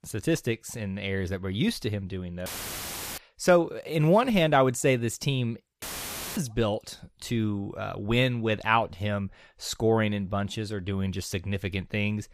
statistics in the areas that were used to him doing those So in one hand, I would say this team was built to uh, win without him scoring in bunches or doing just significant things.